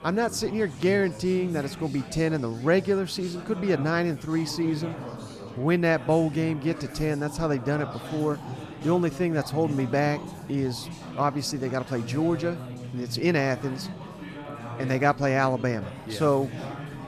i'm not sitting here guaranteeing that it's going to be 10 in the regular season could be a 9 and 3 season win that bowl game get to 10 that's how they've done it before the only thing that's holding me back is Obviously, they got to play Georgia, and it's in Athens, and they got to play Alabama. Yeah. So